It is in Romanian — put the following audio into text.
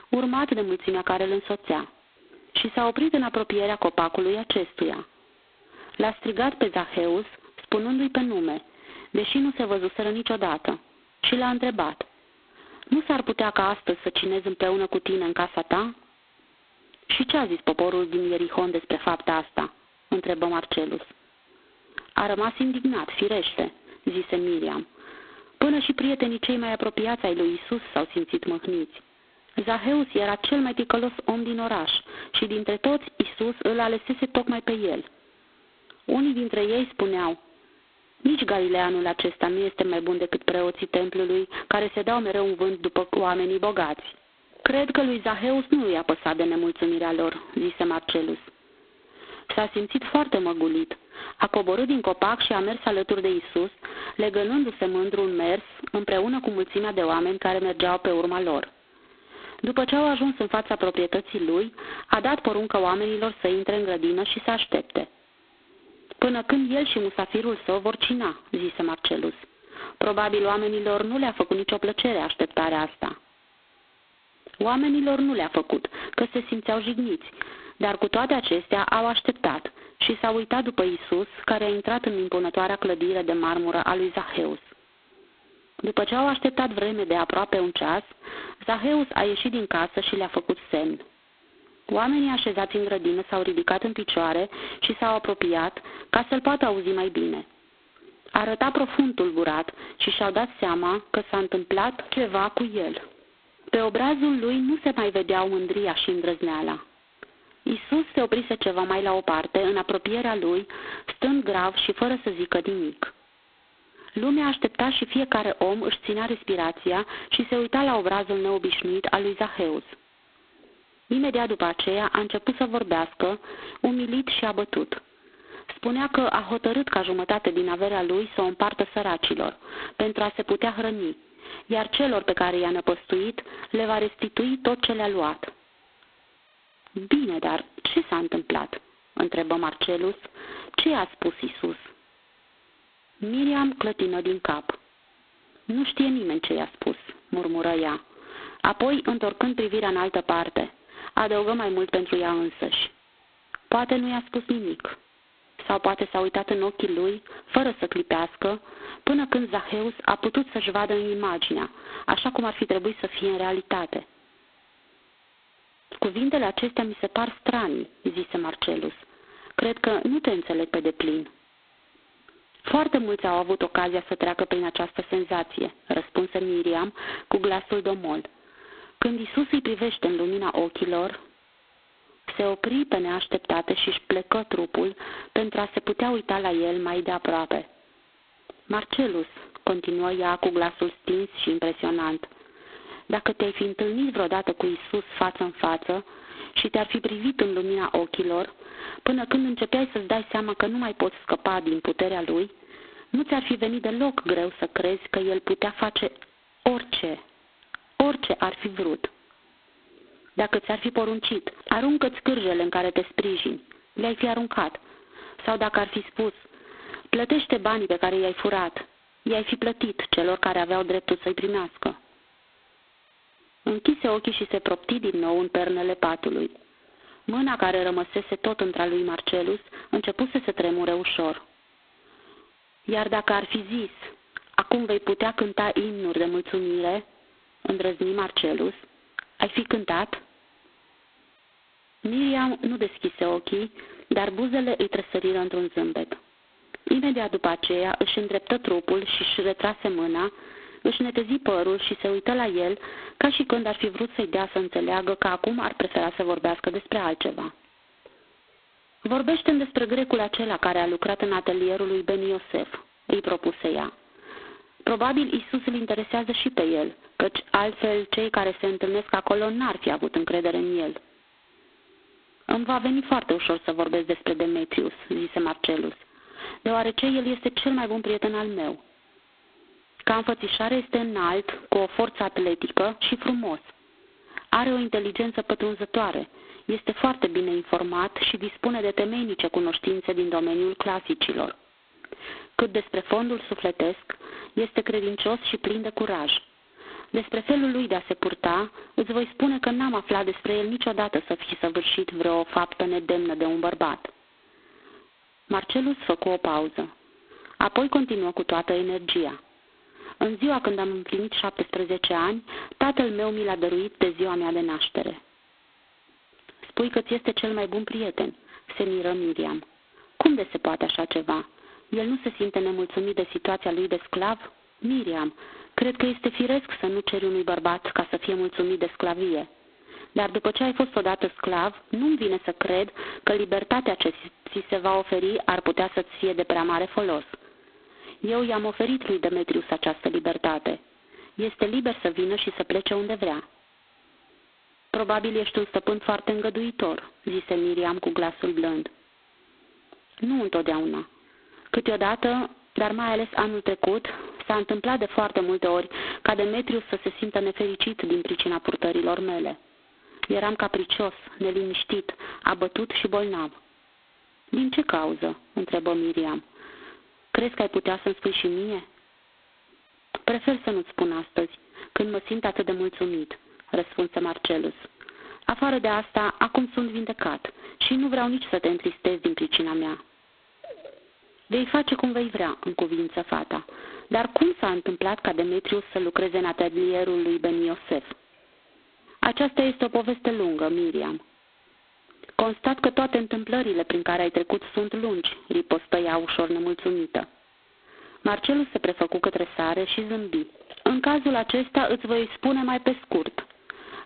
urmat de mulțimea care îl însoțea, și s-a oprit în apropierea copacului acestuia. L-a strigat pe Zaheus, spunându-i pe nume – deși nu se văzuseră niciodată, și l-a întrebat, nu s-ar putea ca astăzi să cinez împreună cu tine în casa ta? Și ce a zis poporul din Ierihon despre fapta asta? Întrebă Marcelus. A rămas indignat, firește, zise Miriam. Până și prietenii cei mai apropiați ai lui Isus s-au simțit măhniți. Zaheus era cel mai ticălos om din oraș și dintre toți Isus îl alesese tocmai pe el. Unii dintre ei spuneau, nici Galileanul acesta nu este mai bun decât preoții templului, care se dau mereu un vânt după oamenii bogați. Cred că lui Zaheus nu i-a păsat de nemulțumirea lor, zise Marcelus. S-a simțit foarte măgulit. A coborât din copac și a mers alături de Isus, legându-se mândru un mers împreună cu mulțimea de oameni care mergeau pe urma lor. După ce au ajuns în fața proprietății lui, a dat poruncă oamenilor să intre în grădină și să aștepte până când el și musafirul său vor cina, zise Marcelus. Probabil oamenilor nu le-a făcut nicio plăcere așteptarea asta. Oamenilor nu le-a făcut, că se simțeau jigniți, dar cu toate acestea au așteptat și s-au uitat după Isus, care a intrat în impunătoarea clădire de marmură a lui Zaheus. După ce au așteptat vreme de aproape un ceas, Zaheus a ieșit din casă și le-a făcut semn. Oamenii așezați în grădină s-au ridicat în picioare și s-au apropiat, ca să-l poată auzi mai bine. Arăta profund tulburat și și-au dat seama că s-a întâmplat ceva cu el. Pe obrazul lui nu se mai vedeau mândria și îndrăzneala. Isus se oprise ceva mai la o parte, în apropierea lui, stând grav și fără să zică nimic. Lumea aștepta și fiecare om își ținea respirația și se uita la obrazul neobișnuit al lui Zaheus. Imediat după aceea a început să vorbească, umilit și abătut. Spunea că a hotărât ca jumătate din averea lui să o împartă săracilor, pentru a se putea hrăni, iar celor pe care i-a năpăstuit le va restitui tot ce le-a luat. Bine, dar ce s-a întâmplat? întrebă Marcelus. Ce i-a spus Isus? Miriam clătină din cap. Nu știe nimeni ce i-a spus, murmură ea, apoi, întorcând privirea în altă parte, adăugă mai mult pentru ea însăși. Poate nu i-a spus nimic sau poate s-a uitat în ochii lui, fără să clipească, până când Zaheus a putut să-și vadă în imaginea, așa cum ar fi trebuit să fie în realitate. Cuvintele acestea mi se par stranii, zise Marcelus. Cred că nu te înțeleg pe deplin. Foarte mulți au avut ocazia să treacă prin această senzație, răspunse Miriam cu glasul domol. Când Isus îi privește în lumina ochilor, se opri pe neașteptate și își plecă trupul pentru a se putea uita la el mai de aproape. Marcelus, continuă ea cu glasul stins și impresionant, dacă te-ai fi întâlnit vreodată cu Isus față în față și te-ar fi privit în lumina ochilor, până când începeai să-ți dai seama că nu mai poți scăpa din puterea lui, nu ți-ar fi venit deloc greu să crezi că el putea face orice, orice ar fi vrut. Dacă ți-ar fi poruncit, aruncă-ți cârjele în care te sprijini, le-ai fi aruncat, sau dacă ar fi spus plătește banii pe care i-ai furat, i-ai fi plătit celor care aveau dreptul să-i primească. Închise ochii și se propti din nou în pernele patului. Mâna care rămăsese tot între lui Marcelus începuse să tremure ușor. Iar dacă ar fi zis, acum vei putea cânta imnuri de mulțumire, îndrăzni Marcelus, ai fi cântat? Miriam nu deschise ochii, dar buzele îi tresăriră într-un zâmbet. Imediat după aceea își îndreptă trupul și își retrase mâna, își netezi părul și se uită la el ca și când ar fi vrut să-i dea să înțeleagă că acum ar prefera să vorbească despre altceva. Vorbește-mi despre grecul acela care a lucrat în atelierul lui Ben Iosef, îi propuse ea. Probabil Isus îl interesează și pe el, căci altfel cei care se întâlnesc acolo n-ar fi avut încredere în el, îmi va veni foarte ușor să vorbesc despre Demetrius, zise Marcelus, deoarece el este cel mai bun prieten al meu. Ca înfățișare, este înalt, cu o forță atletică și frumos. Are o inteligență pătrunzătoare. Este foarte bine informat și dispune de temeinice cunoștințe din domeniul clasicilor. Cât despre fondul sufletesc, este credincios și plin de curaj. Despre felul lui de a se purta, îți voi spune că n-am aflat despre el niciodată să fi săvârșit vreo faptă nedemnă de un bărbat. Marcelus făcu o pauză. Apoi continuă cu toată energia. În ziua când am împlinit 17 ani, tatăl meu mi l-a dăruit de ziua mea de naștere. Spui că ți este cel mai bun prieten, se miră Miriam. Cum de se poate așa ceva? El nu se simte nemulțumit de situația lui de sclav? Miriam, Cred că este firesc să nu ceri unui bărbat ca să fie mulțumit de sclavie. Dar, după ce ai fost odată sclav, nu-mi vine să cred că libertatea ce ți se va oferi ar putea să-ți fie de prea mare folos. Eu i-am oferit lui Demetrius această libertate. Este liber să vină și să plece unde vrea. Probabil ești un stăpân foarte îngăduitor, zise Miriam cu glasul blând. Nu întotdeauna. Câteodată, dar mai ales anul trecut. S-a întâmplat de foarte multe ori ca Demetrius să se simtă nefericit din pricina purtărilor mele. Eram capricios, neliniștit, abătut și bolnav. Din ce cauză? întrebă Miriam. Crezi că ai putea să-mi spui și mie? Prefer să nu-ți spun astăzi, când mă simt atât de mulțumit, răspunse Marcelus. Afară de asta, acum sunt vindecat și nu vreau nici să te întristez din pricina mea. Vei face cum vei vrea, în cuvință fata, dar cum s-a întâmplat ca Demetrius să lucreze în atelierul lui Ben Iosef? Aceasta este o poveste lungă, Miriam. Constat că toate întâmplările prin care ai trecut sunt lungi, ripostă ea ușor nemulțumită. Marcelu se prefăcu către sare și zâmbi. În cazul acesta îți voi spune mai pe scurt.